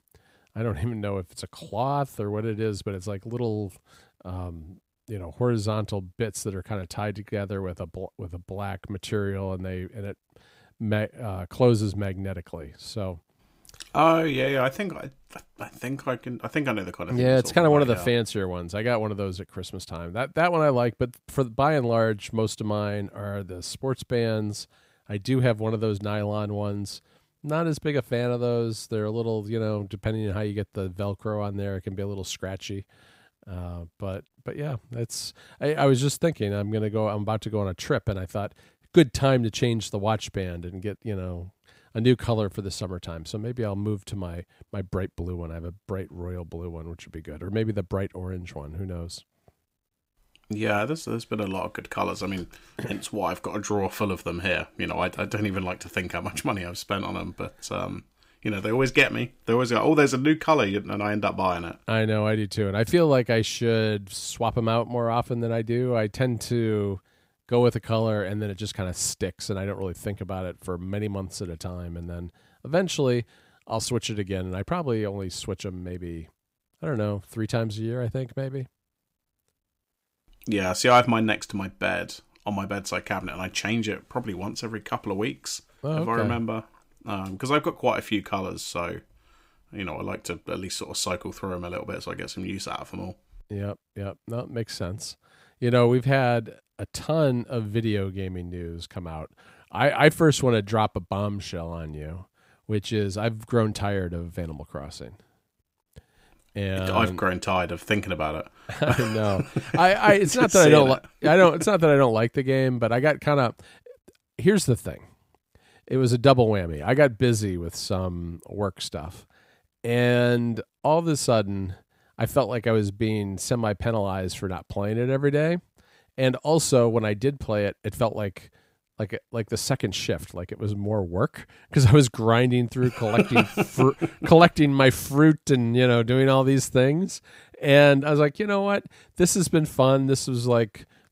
I don't even know if it's a cloth or what it is, but it's like little, um, you know, horizontal bits that are kind of tied together with a bl- with a black material, and they and it. Ma- uh, closes magnetically so oh yeah, yeah i think i i think i can i think i know the yeah, of kind of yeah it's kind of one out. of the fancier ones i got one of those at christmas time that that one i like but for by and large most of mine are the sports bands i do have one of those nylon ones not as big a fan of those they're a little you know depending on how you get the velcro on there it can be a little scratchy uh but but yeah that's I, I was just thinking i'm gonna go i'm about to go on a trip and i thought good time to change the watch band and get you know a new color for the summertime so maybe I'll move to my my bright blue one I have a bright royal blue one which would be good or maybe the bright orange one who knows yeah there' there's been a lot of good colors I mean hence why I've got a drawer full of them here you know I, I don't even like to think how much money I've spent on them but um you know they always get me they always go like, oh there's a new color and I end up buying it I know I do too and I feel like I should swap them out more often than I do I tend to go with a color and then it just kind of sticks and i don't really think about it for many months at a time and then eventually i'll switch it again and i probably only switch them maybe i don't know three times a year i think maybe yeah see i have mine next to my bed on my bedside cabinet and i change it probably once every couple of weeks oh, if okay. i remember because um, i've got quite a few colors so you know i like to at least sort of cycle through them a little bit so i get some use out of them all. yep yep that no, makes sense you know we've had a ton of video gaming news come out I, I first want to drop a bombshell on you which is i've grown tired of animal crossing and i've grown tired of thinking about it i know it's not that i don't like the game but i got kind of here's the thing it was a double whammy i got busy with some work stuff and all of a sudden I felt like I was being semi-penalized for not playing it every day. And also, when I did play it, it felt like like, like the second shift, like it was more work because I was grinding through collecting, fr- collecting my fruit and you know, doing all these things. And I was like, you know what? This has been fun. This was like